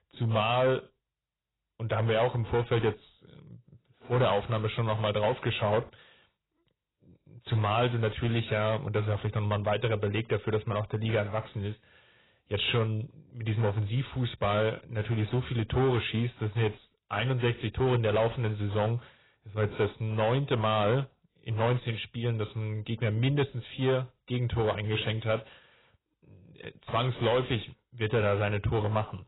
zumal und da haben wir auch im Vorfeld jetzt vor der Aufnahme schon noch mal drauf geschaut. Zumal du natürlich ja, und das ist ja vielleicht noch mal ein weiterer Beleg dafür, dass man auch der Liga entwachsen ist, jetzt schon mit diesem Offensivfußball natürlich so viele Tore schießt. Das sind jetzt 61 Tore in der laufenden Saison. Das war jetzt das neunte Mal in 19 Spielen, dass ein Gegner mindestens vier Gegentore eingeschenkt hat. Zwangsläufig wird er da seine Tore machen.